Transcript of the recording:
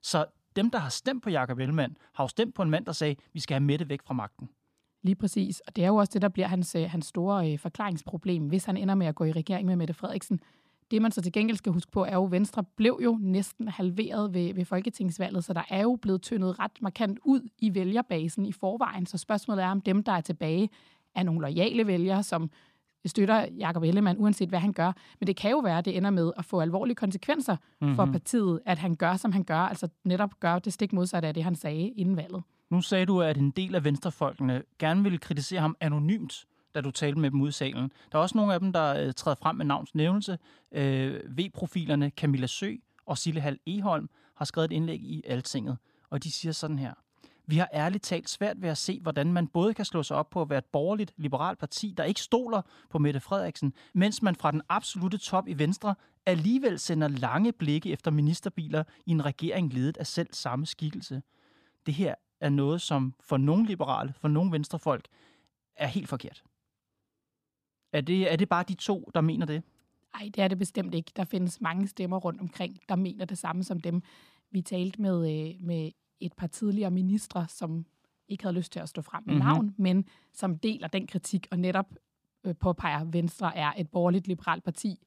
Så dem, der har stemt på Jacob Ellemann, har jo stemt på en mand, der sagde, vi skal have Mette væk fra magten. Lige præcis, og det er jo også det, der bliver hans, hans store forklaringsproblem, hvis han ender med at gå i regering med Mette Frederiksen. Det, man så til gengæld skal huske på, er jo, at Venstre blev jo næsten halveret ved, ved Folketingsvalget, så der er jo blevet tyndet ret markant ud i vælgerbasen i forvejen. Så spørgsmålet er, om dem, der er tilbage, er nogle lojale vælgere, som støtter Jacob Ellemann, uanset hvad han gør. Men det kan jo være, at det ender med at få alvorlige konsekvenser for partiet, at han gør, som han gør. Altså netop gør det stik modsatte af det, han sagde inden valget. Nu sagde du, at en del af Venstrefolkene gerne ville kritisere ham anonymt da du talte med dem ud i salen. Der er også nogle af dem, der træder frem med navnsnævnelse. V-profilerne Camilla Sø og Sille Hall Eholm har skrevet et indlæg i Altinget. Og de siger sådan her. Vi har ærligt talt svært ved at se, hvordan man både kan slå sig op på at være et borgerligt, Liberalt parti, der ikke stoler på Mette Frederiksen, mens man fra den absolute top i Venstre alligevel sender lange blikke efter ministerbiler i en regering ledet af selv samme skikkelse. Det her er noget, som for nogle liberale, for nogle venstrefolk, er helt forkert. Er det, er det bare de to, der mener det? Nej, det er det bestemt ikke. Der findes mange stemmer rundt omkring, der mener det samme som dem. Vi talte med øh, med et par tidligere ministre, som ikke havde lyst til at stå frem med mm-hmm. navn, men som deler den kritik og netop øh, påpeger, at Venstre er et borgerligt-liberalt parti.